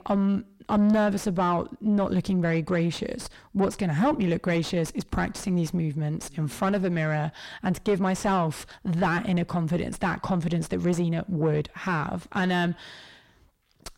um, I'm nervous about not looking very gracious. What's going to help me look gracious is practicing these movements in front of a mirror and to give myself that inner confidence, that confidence that Resina would have. And um,